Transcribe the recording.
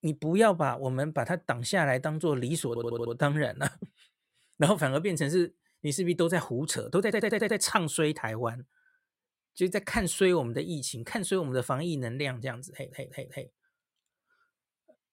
你不要把我们把它挡下来当做理所当然了、啊，然后反而变成是，你是不是都在胡扯，都在唱衰台湾，就在看衰我们的疫情，看衰我们的防疫能量这样子？嘿，哎